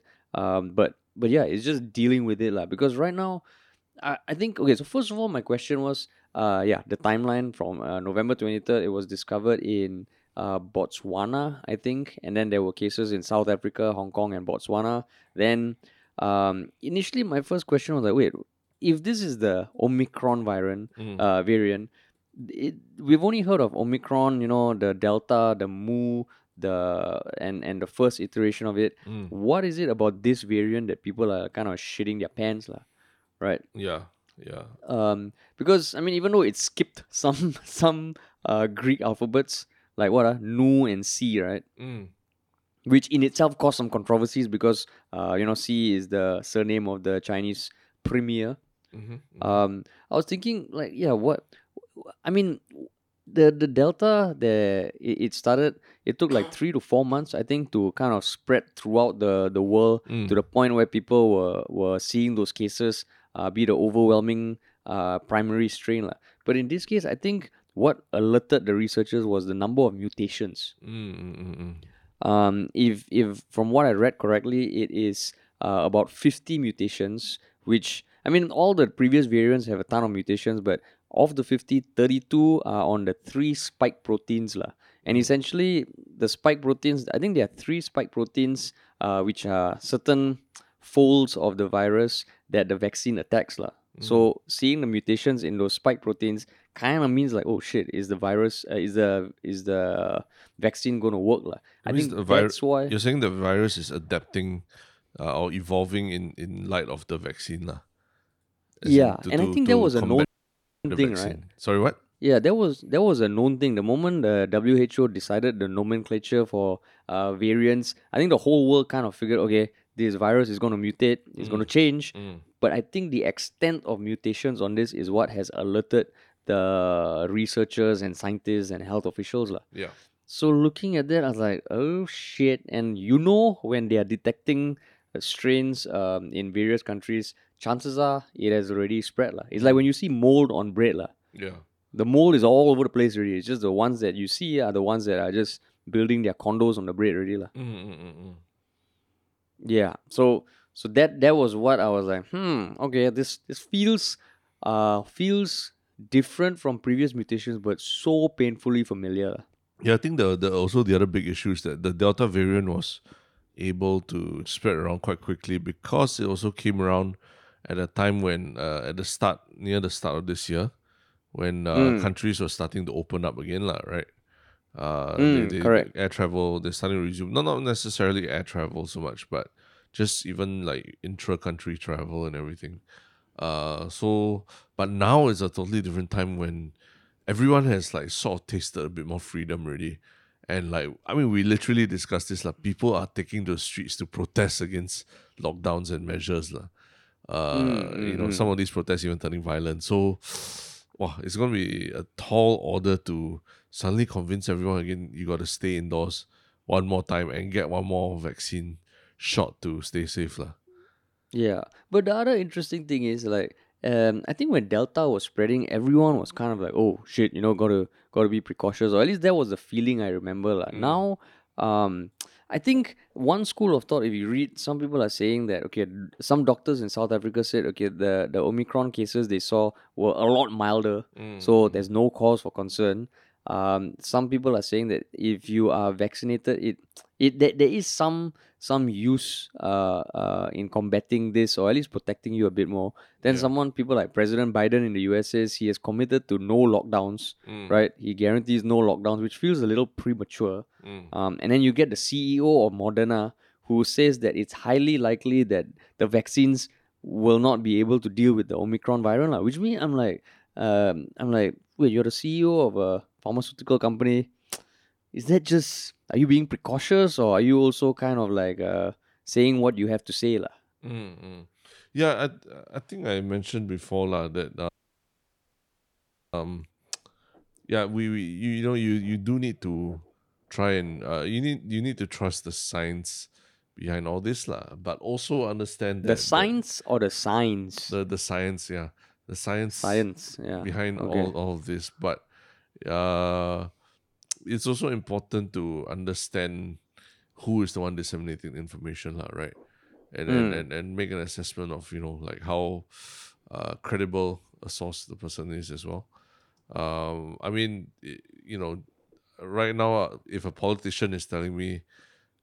Um, but but yeah, it's just dealing with it like Because right now, I, I think okay. So first of all, my question was uh yeah the timeline from uh, November twenty third it was discovered in. Uh, Botswana, I think, and then there were cases in South Africa, Hong Kong, and Botswana. Then, um, initially, my first question was like, wait, if this is the Omicron variant, mm. uh, variant it, we've only heard of Omicron, you know, the Delta, the Mu, the, and, and the first iteration of it. Mm. What is it about this variant that people are kind of shitting their pants? La? Right? Yeah, yeah. Um, because, I mean, even though it skipped some, some uh, Greek alphabets, like what a uh, nu and c si, right mm. which in itself caused some controversies because uh, you know c si is the surname of the chinese premier mm-hmm, mm-hmm. um i was thinking like yeah what i mean the the delta the it, it started it took like three to four months i think to kind of spread throughout the the world mm. to the point where people were were seeing those cases uh, be the overwhelming uh, primary strain like. but in this case i think what alerted the researchers was the number of mutations. Mm-hmm. Um, if, if, from what I read correctly, it is uh, about 50 mutations, which, I mean, all the previous variants have a ton of mutations, but of the 50, 32 are on the three spike proteins. La. And mm-hmm. essentially, the spike proteins, I think there are three spike proteins, uh, which are certain folds of the virus that the vaccine attacks. La. Mm-hmm. So, seeing the mutations in those spike proteins, kind of means like oh shit is the virus uh, is the is the vaccine going to work like i what think the viru- that's why you're saying the virus is adapting uh, or evolving in in light of the vaccine yeah in, to, and do, i think there was a known thing vaccine. right? sorry what yeah there was there was a known thing the moment the who decided the nomenclature for uh, variants i think the whole world kind of figured okay this virus is going to mutate it's mm. going to change mm. but i think the extent of mutations on this is what has alerted the researchers and scientists and health officials. La. Yeah. So looking at that, I was like, oh shit. And you know when they are detecting uh, strains um, in various countries, chances are it has already spread. La. It's like when you see mold on bread. La. Yeah. The mold is all over the place really. It's just the ones that you see are the ones that are just building their condos on the bread already. La. Mm-hmm. Yeah. So so that that was what I was like, hmm, okay this this feels uh feels Different from previous mutations, but so painfully familiar. Yeah, I think the, the also the other big issue is that the Delta variant was able to spread around quite quickly because it also came around at a time when uh, at the start near the start of this year, when uh, mm. countries were starting to open up again, like right? Uh, mm, they, they correct. Air travel they're starting to resume. Not not necessarily air travel so much, but just even like intra country travel and everything. Uh, so but now is a totally different time when everyone has like sort of tasted a bit more freedom really. and like I mean we literally discussed this like people are taking the streets to protest against lockdowns and measures like. uh, mm-hmm. you know some of these protests even turning violent so wow, it's gonna be a tall order to suddenly convince everyone again you gotta stay indoors one more time and get one more vaccine shot to stay safe like. Yeah, but the other interesting thing is like, um, I think when Delta was spreading, everyone was kind of like, oh shit, you know, gotta gotta be precautious. Or at least that was the feeling I remember. Like, mm-hmm. Now, um, I think one school of thought, if you read, some people are saying that okay, some doctors in South Africa said okay, the, the Omicron cases they saw were a lot milder, mm-hmm. so there's no cause for concern. Um, some people are saying that if you are vaccinated, it, it there, there is some some use uh, uh, in combating this or at least protecting you a bit more. Then yeah. someone, people like President Biden in the US says he has committed to no lockdowns, mm. right? He guarantees no lockdowns, which feels a little premature. Mm. Um, and then you get the CEO of Moderna who says that it's highly likely that the vaccines will not be able to deal with the Omicron virus, which means I'm like... Um, I'm like, wait, you're the CEO of a pharmaceutical company. Is that just are you being precautious or are you also kind of like uh, saying what you have to say la? Mm-hmm. Yeah, I, I think I mentioned before la, that um yeah, we, we you, you know you, you do need to try and uh, you need you need to trust the science behind all this la, but also understand that The science the, or the science? The the science, yeah. Science, science yeah. behind okay. all, all of this, but uh, it's also important to understand who is the one disseminating information, right? And, mm. and, and make an assessment of, you know, like how uh, credible a source the person is as well. Um, I mean, you know, right now, if a politician is telling me,